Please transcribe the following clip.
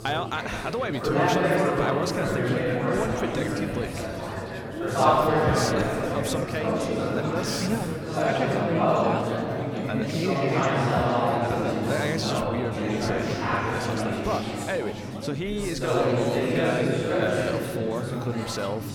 I, I, I don't want to be too harsh on it for it, but I was kind of thinking, like, no one predicted, like, Cell phones of some kind in this. I know Star Trek already without the communicators. It, yeah, I don't know. I guess it's just weird in hindsight, looking back at this sort of stuff. But anyway, so he has got a little gang uh, of four, including himself,